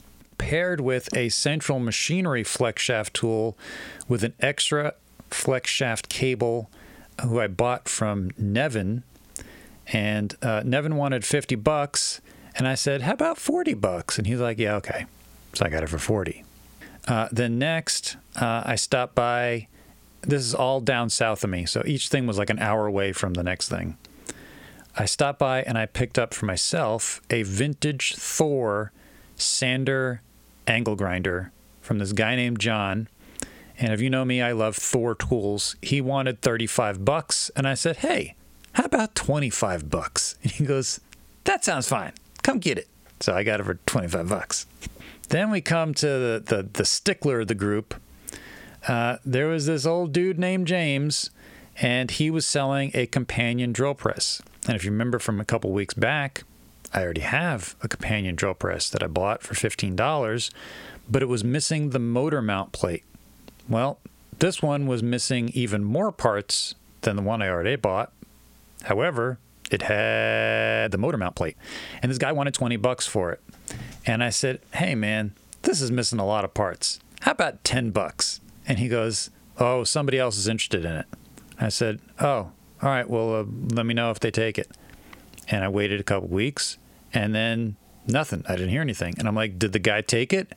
Paired with a central machinery flex shaft tool, with an extra flex shaft cable, who I bought from Nevin, and uh, Nevin wanted fifty bucks, and I said, "How about forty bucks?" And he's like, "Yeah, okay." So I got it for forty. Uh, then next, uh, I stopped by. This is all down south of me, so each thing was like an hour away from the next thing. I stopped by and I picked up for myself a vintage Thor sander. Angle grinder from this guy named John, and if you know me, I love Thor Tools. He wanted thirty-five bucks, and I said, "Hey, how about twenty-five bucks?" And he goes, "That sounds fine. Come get it." So I got it for twenty-five bucks. Then we come to the the, the stickler of the group. Uh, there was this old dude named James, and he was selling a companion drill press. And if you remember from a couple weeks back. I already have a companion drill press that I bought for $15, but it was missing the motor mount plate. Well, this one was missing even more parts than the one I already bought. However, it had the motor mount plate, and this guy wanted 20 bucks for it. And I said, "Hey man, this is missing a lot of parts. How about 10 bucks?" And he goes, "Oh, somebody else is interested in it." I said, "Oh, all right, well, uh, let me know if they take it." And I waited a couple weeks. And then nothing. I didn't hear anything. And I'm like, did the guy take it?